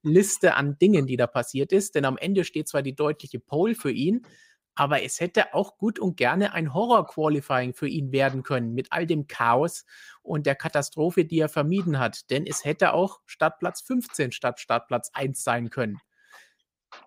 Liste an Dingen, die da passiert ist. Denn am Ende steht zwar die deutliche Pole für ihn. Aber es hätte auch gut und gerne ein Horror-Qualifying für ihn werden können, mit all dem Chaos und der Katastrophe, die er vermieden hat. Denn es hätte auch Stadtplatz 15 statt Startplatz 1 sein können.